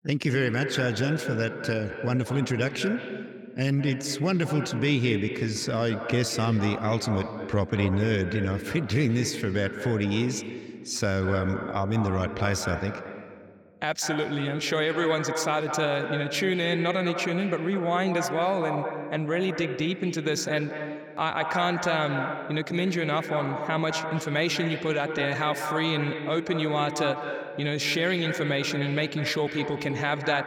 thank you very much, uh, john, for that uh, wonderful introduction. and it's wonderful to be here because i guess i'm the ultimate property nerd. you know, i've been doing this for about 40 years. so um, i'm in the right place, i think absolutely i'm sure everyone's excited to you know tune in not only tune in but rewind as well and and really dig deep into this and I, I can't um you know commend you enough on how much information you put out there how free and open you are to you know sharing information and making sure people can have that